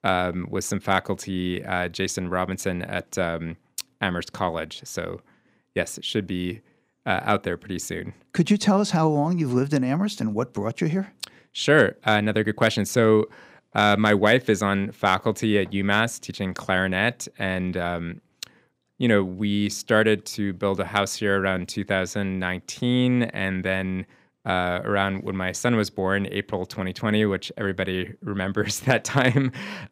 with some faculty, uh, Jason Robinson at um, Amherst College. So, yes, it should be uh, out there pretty soon. Could you tell us how long you've lived in Amherst and what brought you here? Sure, uh, another good question. So, uh, my wife is on faculty at UMass teaching clarinet and. Um, you know, we started to build a house here around 2019. And then, uh, around when my son was born, April 2020, which everybody remembers that time,